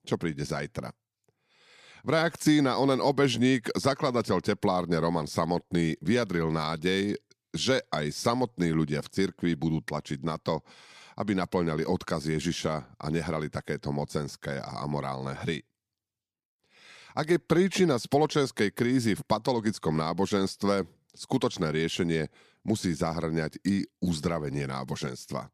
Čo príde zajtra? V reakcii na onen obežník zakladateľ teplárne Roman Samotný vyjadril nádej, že aj samotní ľudia v cirkvi budú tlačiť na to, aby naplňali odkaz Ježiša a nehrali takéto mocenské a amorálne hry. Ak je príčina spoločenskej krízy v patologickom náboženstve, skutočné riešenie musí zahrňať i uzdravenie náboženstva.